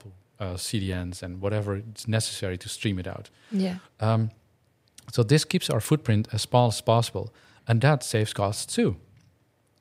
uh, CDNs and whatever is necessary to stream it out. Yeah. Um, so this keeps our footprint as small as possible, and that saves costs too.